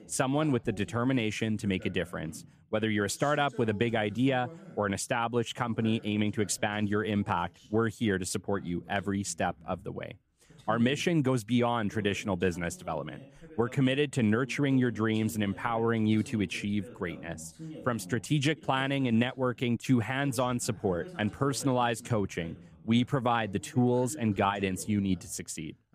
someone with the determination to make a difference. Whether you're a startup with a big idea or an established company aiming to expand your impact, we're here to support you every step of the way. Our mission goes beyond traditional business development. We're committed to nurturing your dreams and empowering you to achieve greatness. From strategic planning and networking to hands on support and personalized coaching, we provide the tools and guidance you need to succeed.